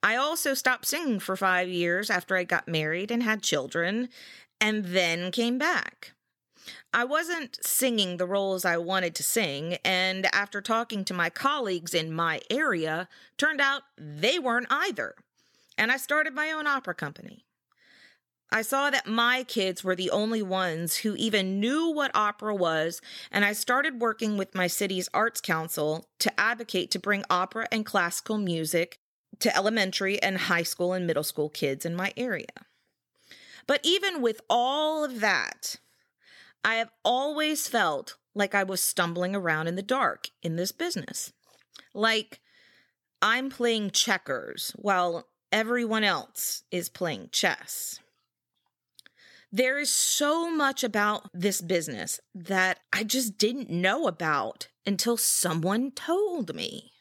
I also stopped singing for five years after I got married and had children and then came back. I wasn't singing the roles I wanted to sing. And after talking to my colleagues in my area, turned out they weren't either. And I started my own opera company. I saw that my kids were the only ones who even knew what opera was. And I started working with my city's arts council to advocate to bring opera and classical music to elementary and high school and middle school kids in my area. But even with all of that, I have always felt like I was stumbling around in the dark in this business. Like I'm playing checkers while. Everyone else is playing chess. There is so much about this business that I just didn't know about until someone told me.